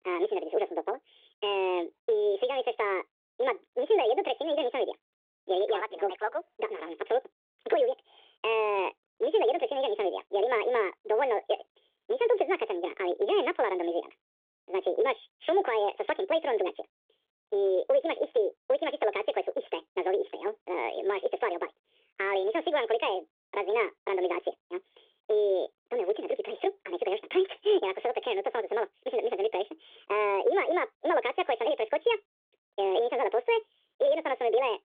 mislim da bi ti se užasno dopalo. Uh, Sviđa mi se što ima mislim da jednu trećinu igre nisam vidio. Jer je jer zbog givog... Da, naravno, apsolutno. Koji uvijek. E, mislim da jednu trećinu igre nisam vidio. Jer ima ima dovoljno jer, nisam to uopće zna kad sam igra, ali igra je napola randomizirana. Znači, imaš šumu koja je sa svakim playthroughom drugačija. I uvijek imaš, isti, uvijek imaš iste lokacije koje su iste nazovi iste, jel? Uh, Moraš iste stvari obaviti. Ali nisam siguran kolika je razina randomizacije. Jel? Ja? I... To me vuče na drugi playthrough, ali neću ga još napraviti, jer ako sad opet krenem u to, samo ću se malo... Mislim da, mislim da će biti previše. Uh, ima, ima, ima lokacija koje sam ili preskočio, uh, ili nisam znao da postoje, ili jednostavno su mi bile...